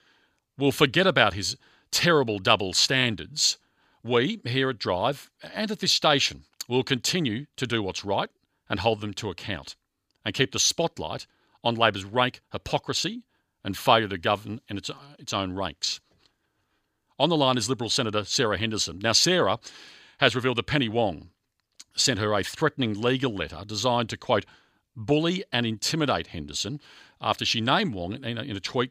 will forget about his terrible double standards, we here at Drive and at this station will continue to do what's right and hold them to account and keep the spotlight on Labor's rank hypocrisy and failure to govern in its own ranks. On the line is Liberal Senator Sarah Henderson. Now, Sarah has revealed the Penny Wong. Sent her a threatening legal letter designed to quote, bully and intimidate Henderson after she named Wong in a, in a tweet